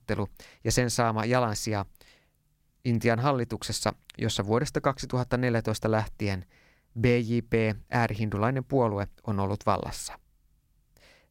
ja sen saama jalansija Intian hallituksessa, jossa vuodesta 2014 lähtien BJP, äärihindulainen puolue, on ollut vallassa.